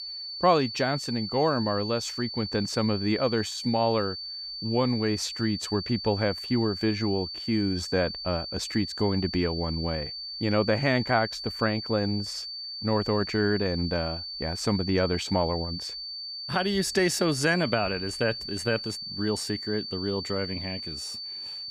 probably johnson and gorham are less frequent than some of the other smaller one-way streets where people have fewer visual cues that uh, a street's going to be a one-way you know the hancocks the franklins north orchard and uh yeah some of the other smaller ones how do you stay so zen about it is that is that the real secret the real driving hack is